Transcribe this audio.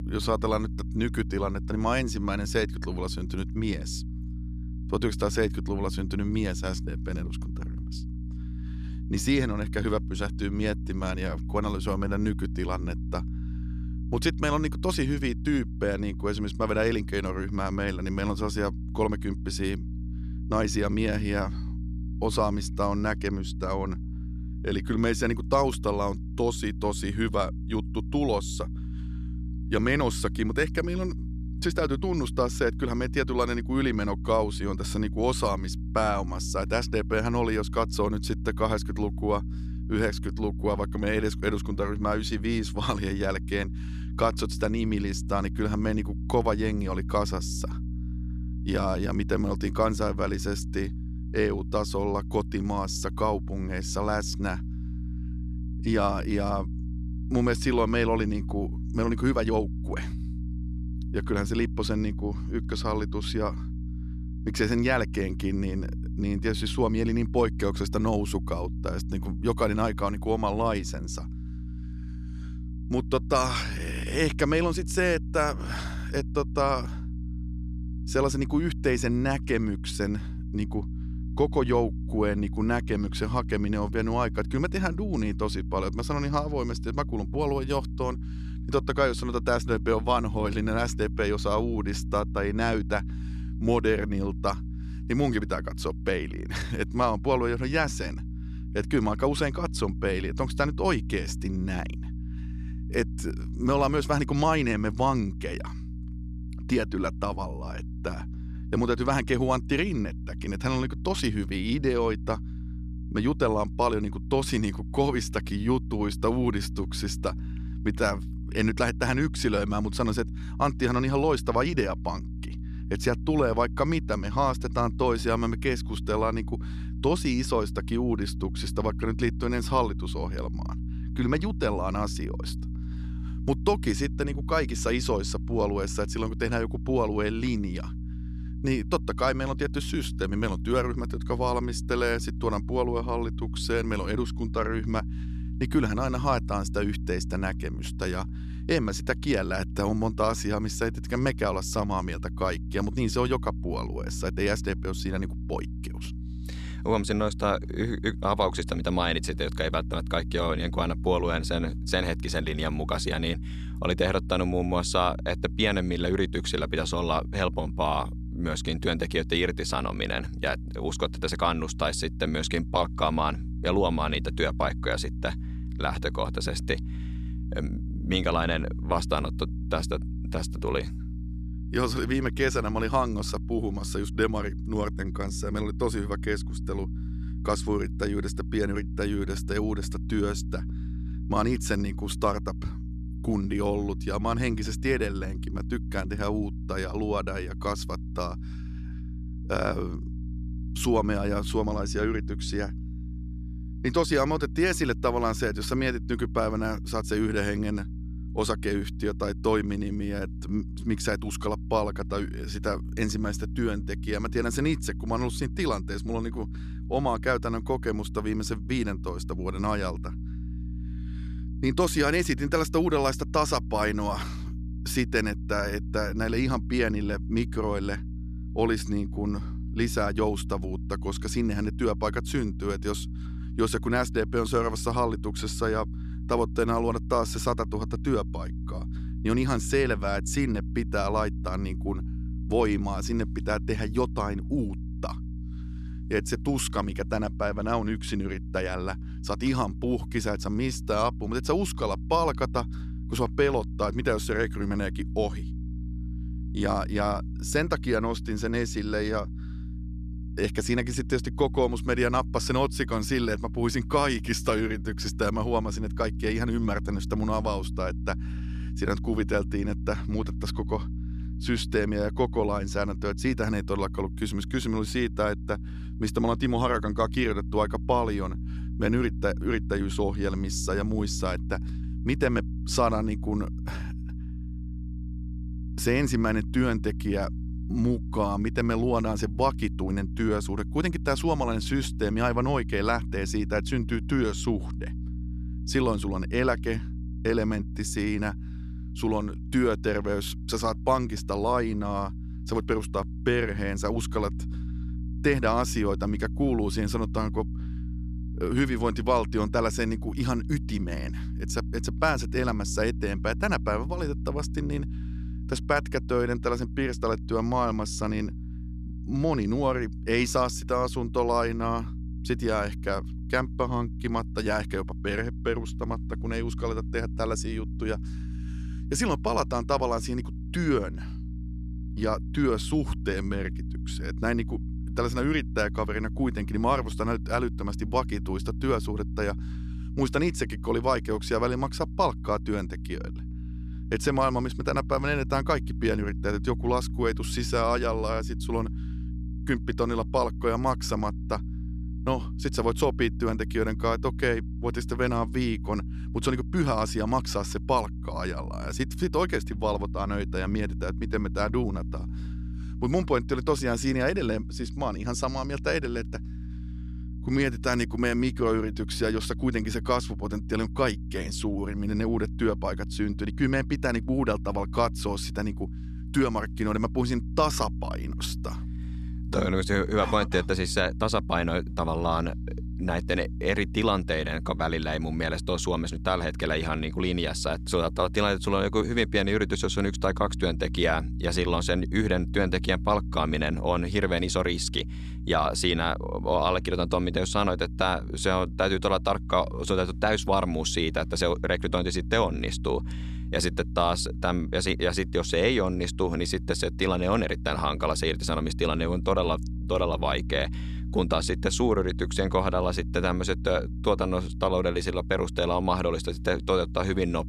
jos ajatellaan nyt tätä nykytilannetta, niin mä oon ensimmäinen 70-luvulla syntynyt mies. 1970-luvulla syntynyt mies SDPn eduskuntaryhmässä. Niin siihen on ehkä hyvä pysähtyä miettimään ja kun meidän nykytilannetta. Mutta sitten meillä on niin tosi hyviä tyyppejä, niin kuin esimerkiksi mä vedän elinkeinoryhmää meillä, niin meillä on sellaisia kolmekymppisiä 30- Naisia, miehiä, osaamista on, näkemystä on. Eli kyllä meillä niinku taustalla on tosi, tosi hyvä juttu tulossa ja menossakin. Mutta ehkä meillä on, siis täytyy tunnustaa se, että kyllähän meidän tietynlainen niinku ylimenokausi on tässä niinku osaamispääomassa. SDP SDPhän oli, jos katsoo nyt sitten 80-lukua, 90-lukua, vaikka meidän eduskuntaryhmää 95 vaalien jälkeen, katsot sitä nimilistaa, niin kyllähän meidän niinku kova jengi oli kasassa. Ja, ja, miten me oltiin kansainvälisesti EU-tasolla, kotimaassa, kaupungeissa läsnä. Ja, ja mun silloin meillä oli, niinku, meillä oli niinku hyvä joukkue. Ja kyllähän se Lipposen niin ykköshallitus ja miksei sen jälkeenkin, niin, niin tietysti Suomi eli niin poikkeuksesta nousukautta. Ja niin jokainen aika on niinku omanlaisensa. Mutta tota, ehkä meillä on sitten se, että et tota, sellaisen niin kuin yhteisen näkemyksen, niin kuin koko joukkueen niin kuin näkemyksen hakeminen on vienyt aikaa. kyllä me tehdään duunia tosi paljon. Mä sanon ihan avoimesti, että mä kuulun puolueen johtoon. Niin totta kai jos sanotaan, että tämä SDP on vanhoillinen, SDP ei osaa uudistaa tai näytä modernilta, niin munkin pitää katsoa peiliin. Et mä oon puolueen jäsen. Että kyllä mä aika usein katson peiliin, että onko tämä nyt oikeasti näin. Että me ollaan myös vähän niin kuin maineemme vankeja. Tietyllä tavalla. Että, ja mun täytyy vähän kehua Antti Rinnettäkin, että hän on niin kuin tosi hyviä ideoita. Me jutellaan paljon niin kuin tosi niin kuin kovistakin jutuista, uudistuksista, mitä en nyt lähde tähän yksilöimään, mutta sanoisin, että Anttihan on ihan loistava ideapankki. Että sieltä tulee vaikka mitä, me haastetaan toisiaan, me keskustellaan niin kuin tosi isoistakin uudistuksista, vaikka nyt liittyen ens hallitusohjelmaan. Kyllä me jutellaan asioista. Mutta toki sitten niin kaikissa isoissa puolueissa, että silloin kun tehdään joku puolueen linja, niin totta kai meillä on tietty systeemi. Meillä on työryhmät, jotka valmistelee, sitten tuodaan puoluehallitukseen, meillä on eduskuntaryhmä. Niin kyllähän aina haetaan sitä yhteistä näkemystä ja en mä sitä kiellä, että on monta asiaa, missä ei tietenkään mekään olla samaa mieltä kaikkia, mutta niin se on joka puolueessa, että ei SDP ole siinä niinku poikkeus. Huomasin noista avauksista, mitä mainitsit, jotka ei välttämättä kaikki ole niin kuin aina puolueen sen, sen hetkisen linjan mukaisia, niin oli ehdottanut muun muassa, että pienemmillä yrityksillä pitäisi olla helpompaa myöskin työntekijöiden irtisanominen ja uskot, että se kannustaisi sitten myöskin palkkaamaan ja luomaan niitä työpaikkoja sitten lähtökohtaisesti. Minkälainen vastaanotto tästä, tästä tuli? Jo, se oli viime kesänä, mä olin Hangossa puhumassa just Demari nuorten kanssa ja meillä oli tosi hyvä keskustelu kasvuyrittäjyydestä, pienyrittäjyydestä ja uudesta työstä. Mä oon itse niin kuin startup-kundi ollut ja mä oon henkisesti edelleenkin. Mä tykkään tehdä uutta ja luoda ja kasvattaa ää, Suomea ja suomalaisia yrityksiä. Niin tosiaan me otettiin esille tavallaan se, että jos sä mietit nykypäivänä, saat se yhden hengen osakeyhtiö tai toiminimi, että miksi sä et uskalla palkata sitä ensimmäistä työntekijää. Mä tiedän sen itse, kun mä oon ollut siinä tilanteessa. Mulla on niin kuin omaa käytännön kokemusta viimeisen 15 vuoden ajalta. Niin tosiaan esitin tällaista uudenlaista tasapainoa siten, että, että näille ihan pienille mikroille olisi niin kuin lisää joustavuutta, koska sinnehän ne työpaikat syntyy. Että jos jos ja kun SDP on seuraavassa hallituksessa ja tavoitteena on luoda taas se 100 000 työpaikkaa, niin on ihan selvää, että sinne pitää laittaa niin kuin voimaa, sinne pitää tehdä jotain uutta. Ja että se tuska, mikä tänä päivänä on yksinyrittäjällä, sä oot ihan puhki, sä et sä mistään apua, mutta et sä uskalla palkata, kun sua pelottaa, että mitä jos se rekry meneekin ohi. Ja, ja sen takia nostin sen esille ja Ehkä siinäkin sitten tietysti kokoomusmedia nappasi sen otsikon sille, että mä puhuisin kaikista yrityksistä, ja mä huomasin, että kaikki ei ihan ymmärtänyt sitä mun avausta, että siinä nyt kuviteltiin, että muutettaisiin koko systeemiä ja koko lainsäädäntöä. Että siitähän ei todellakaan ollut kysymys. Kysymys oli siitä, että mistä me ollaan Timo Harakan kanssa kirjoitettu aika paljon meidän yrittäjyysohjelmissa ja muissa, että miten me saadaan niin kuin se ensimmäinen työntekijä, mukaan, Miten me luodaan se vakituinen työsuhde? Kuitenkin tämä suomalainen systeemi aivan oikein lähtee siitä, että syntyy työsuhde. Silloin sulla on eläkeelementti siinä, sulla on työterveys, sä saat pankista lainaa, sä voit perustaa perheen, sä uskallat tehdä asioita, mikä kuuluu siihen, sanotaanko, hyvinvointivaltion tällaiseen niin kuin ihan ytimeen, että sä, että sä pääset elämässä eteenpäin. Tänä päivänä valitettavasti niin. Tässä pätkätöiden, tällaisen pirstalettyön maailmassa, niin moni nuori ei saa sitä asuntolainaa. Sitten jää ehkä kämppä hankkimatta, jää ehkä jopa perhe perustamatta, kun ei uskalleta tehdä tällaisia juttuja. Ja silloin palataan tavallaan siihen niin työn ja työsuhteen merkitykseen. Et näin niin kuin, tällaisena yrittäjäkaverina kuitenkin, niin mä arvostan älyttömästi vakituista työsuhdetta. Ja muistan itsekin, kun oli vaikeuksia väliin maksaa palkkaa työntekijöille. Että se maailma, missä me tänä päivänä ennetään kaikki pienyrittäjät, että joku lasku ei tule sisään ajalla ja sitten sulla on kymppitonnilla palkkoja maksamatta. No, sit sä voit sopii työntekijöiden kanssa, että okei, voit sitten venaa viikon, mutta se on niinku pyhä asia maksaa se palkka ajallaan. Ja sit, sit oikeasti valvotaan öitä ja mietitään, että miten me tämä duunataan. Mutta mun pointti oli tosiaan siinä ja edelleen, siis mä oon ihan samaa mieltä edelleen, että kun mietitään niin kuin meidän mikroyrityksiä, jossa kuitenkin se kasvupotentiaali on kaikkein suurin, minne ne uudet työpaikat syntyy, niin kyllä meidän pitää niin uudella tavalla katsoa sitä niin työmarkkinoita. Mä puhuisin tasapainosta. Tämä on hyvä pointti, että siis se tasapaino tavallaan, näiden eri tilanteiden välillä ei mun mielestä ole Suomessa nyt tällä hetkellä ihan niin kuin linjassa. Että sulla, olla tilanne, että sulla on joku hyvin pieni yritys, jossa on yksi tai kaksi työntekijää ja silloin sen yhden työntekijän palkkaaminen on hirveän iso riski. Ja siinä allekirjoitan tuon, mitä jos sanoit, että se on, täytyy olla tarkka, se on olla täysvarmuus siitä, että se rekrytointi sitten onnistuu. Ja sitten taas, tämän, ja sitten ja sit, jos se ei onnistu, niin sitten se tilanne on erittäin hankala, se irtisanomistilanne on todella, todella vaikea. Kun taas sitten suuryrityksen kohdalla sitten tämmöiset tuotannostaloudellisilla perusteilla on mahdollista sitten toteuttaa hyvin